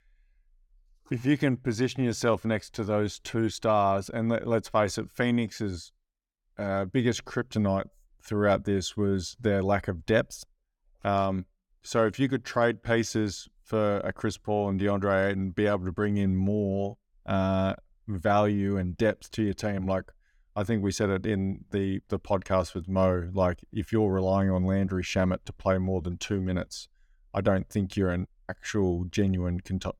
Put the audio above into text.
if you can position yourself next to those two stars, and let, let's face it, Phoenix's uh, biggest kryptonite throughout this was their lack of depth. Um, so if you could trade pieces for a Chris Paul and DeAndre, and be able to bring in more. Uh, value and depth to your team like I think we said it in the the podcast with Mo like if you're relying on Landry Shamit to play more than two minutes I don't think you're an actual genuine cont-